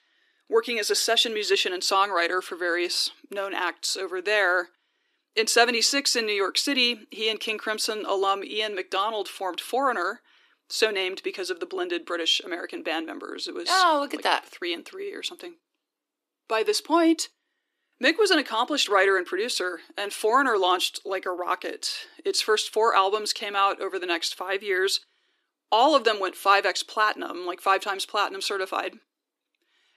working as a session musician and songwriter for various known acts over there. In 76 in New York City, he and King Crimson alum Ian McDonald formed Foreigner, so named because of the blended British American band members. It was oh, look like at that. 3 and 3 or something. By this point, Mick was an accomplished writer and producer, and Foreigner launched like a rocket. Its first four albums came out over the next five years. All of them went 5X platinum, like five times platinum certified,